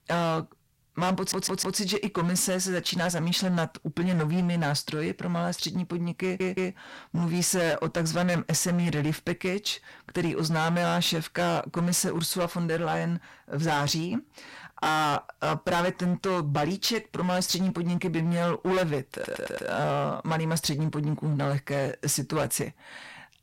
Mám pocit, že i komise se začíná zamýšlet nad úplně novými nástroji pro malé a střední podniky. Mluví se o takzvaném SME Relief Package, který oznámila šéfka komise Ursula von der Leyen v září. A právě tento balíček pro malé a střední podniky by měl ulevit malým a středním podnikům na lehké situaci.